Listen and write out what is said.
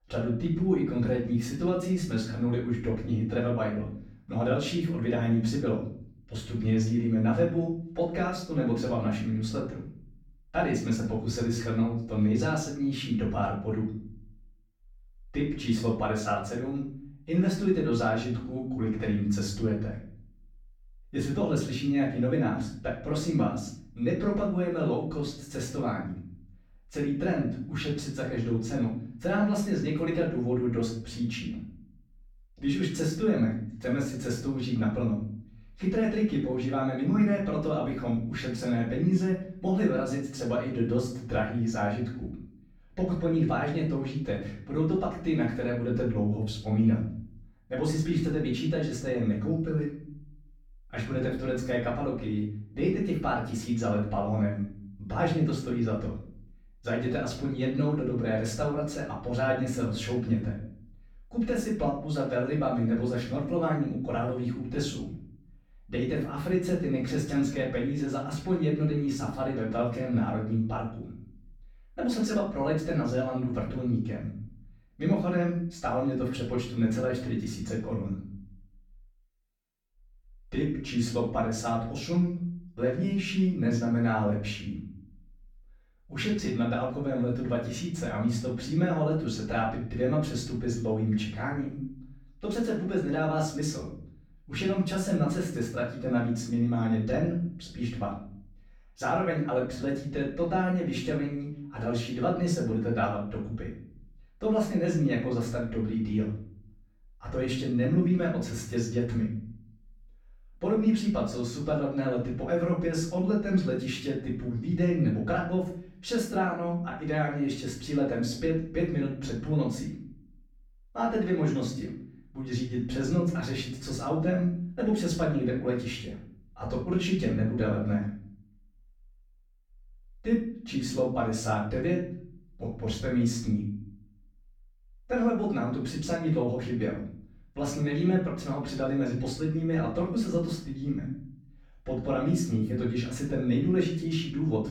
Řadu typů i konkrétních situací jsme schrnuli už do knihy Travel Bible. Mnoho dalších od vydání přibylo. Postupně je sdílíme na webu, v podcastu nebo třeba v našem newsletteru. Tady jsme se pokusili schrnout to nejzásadnější do pár bodů. Tip číslo 57. Investujte do zážitků, kvůli kterým cestujete. Jestli tohle slyší nějaký novinář, tak prosím vás, nepropagujeme loukost cestování celý trend ušetřit za každou cenu, se nám vlastně z několika důvodů dost příčí. Když už cestujeme, chceme si cestu užít naplno. Chytré triky používáme mimo jiné proto, abychom ušetřené peníze mohli vrazit třeba i do dost drahých zážitků. Pokud po nich vážně toužíte, budou to pak ty, na které budete dlouho vzpomínat. Nebo si spíš chcete vyčítat, že jste je nekoupili? Až budete v turecké Kapadokii, dejte těch pár tisíc za let palónem. Vážně to stojí za to. Zajděte aspoň jednou do dobré restaurace a pořádně se rozšoupněte. Kupte si plavbu za velrybami nebo za šnorchlováním u korálových útesů. Dejte v Africe ty nekřesťanské peníze za aspoň jednodenní safari ve velkém národním parku. Nebo se třeba proleďte na Zélandu vrtulníkem. Mimochodem, stálo mě to v přepočtu necelé 4000 korun. Tip číslo 58. Levnější neznamená lepší. Ušetřit na dálkovém letu 2000 a místo přímého letu se trápit dvěma přestupy s dlouhým čekáním? To přece vůbec nedává smysl. Už jenom časem na cestě ztratíte navíc minimálně den, spíš dva. Zároveň ale přiletíte totálně vyšťavení a další dva dny se budete dávat dokupy. To vlastně nezní jako zas tak dobrý díl. A to ještě nemluvíme o cestě s dětmi, Podobný případ jsou superlevné lety po Evropě s odletem z letiště typu Vídeň nebo Krakov vše stráno a ideálně ještě s příletem zpět-5 minut před půlnocí. Máte dvě možnosti: buď řídit přes noc a řešit co s autem nebo přespat někde u letiště, a to určitě nebude levné. Tip číslo 59 podpořte místní. Tenhle bod nám tu připsaní dlouho chyběl. Vlastně nevíme, proč jsme ho přidali mezi posledními, a trochu se za to stydíme. Podpora místních je totiž asi ten nejdůležitější důvod,